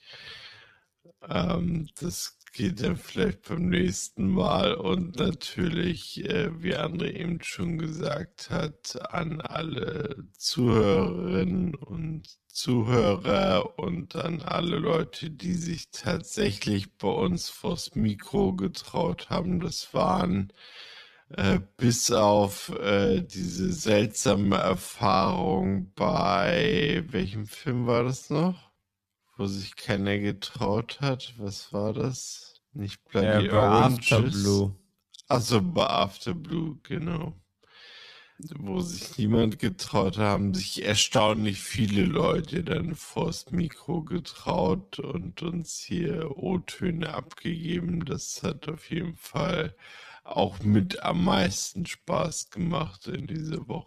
das geht dann vielleicht beim nächsten Mal. Und natürlich, äh, wie André eben schon gesagt hat, an alle Zuhörerinnen und Zuhörer und an alle Leute, die sich tatsächlich bei uns vors Mikro getraut haben. Das waren äh, bis auf äh, diese seltsame Erfahrung bei welchem Film war das noch? Wo sich keiner getraut hat. Was war das? Nicht bleibt. Ja, bei After Blue. Also After Blue, genau. Wo sich niemand getraut hat, haben sich erstaunlich viele Leute dann vor das Mikro getraut und uns hier O-Töne abgegeben. Das hat auf jeden Fall auch mit am meisten Spaß gemacht in dieser